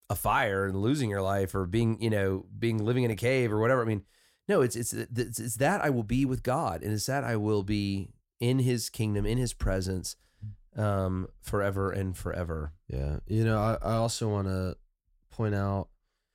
a fire and losing your life, or being you know being living in a cave or whatever. I mean, no, it's it's it's that I will be with God, and it's that I will be in His kingdom, in His presence, um, forever and forever. Yeah, you know, I I also want to point out